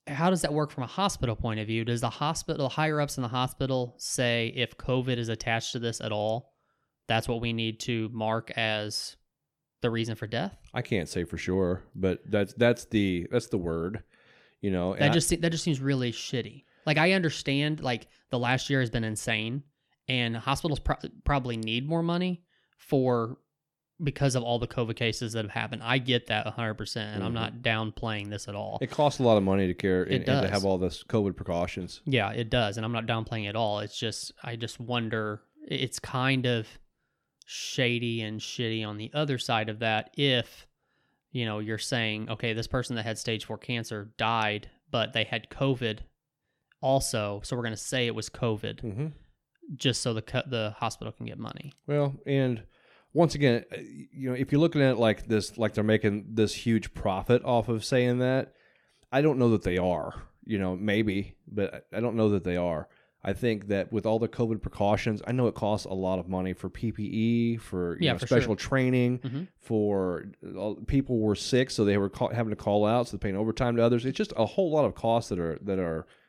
how does that work from a hospital point of view? Does the hospital higher ups in the hospital say if COVID is attached to this at all, that's what we need to mark as the reason for death? I can't say for sure, but that's that's the that's the word, you know. That just that just seems really shitty. Like I understand, like the last year has been insane, and hospitals probably need more money for. Because of all the COVID cases that have happened, I get that 100, percent and mm-hmm. I'm not downplaying this at all. It costs a lot of money to care it and, does. and to have all this COVID precautions. Yeah, it does, and I'm not downplaying it at all. It's just I just wonder it's kind of shady and shitty on the other side of that. If you know you're saying, okay, this person that had stage four cancer died, but they had COVID also, so we're going to say it was COVID mm-hmm. just so the the hospital can get money. Well, and once again, you know, if you're looking at it like this, like they're making this huge profit off of saying that, I don't know that they are. You know, maybe, but I don't know that they are. I think that with all the COVID precautions, I know it costs a lot of money for PPE, for, you yeah, know, for special sure. training, mm-hmm. for uh, people were sick, so they were ca- having to call out, so they're paying overtime to others. It's just a whole lot of costs that are that are